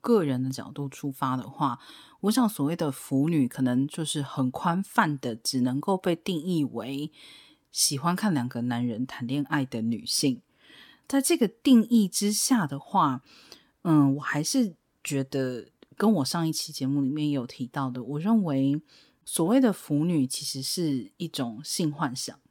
个人的角度出发的话，我想所谓的腐女，可能就是很宽泛的，只能够被定义为喜欢看两个男人谈恋爱的女性。在这个定义之下的话，嗯，我还是觉得跟我上一期节目里面有提到的，我认为所谓的腐女其实是一种性幻想